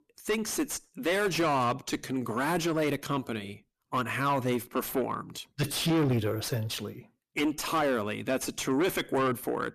thinks it's their job to congratulate a company on how they've performed. The cheerleader, essentially.: Entirely. That's a terrific word for it.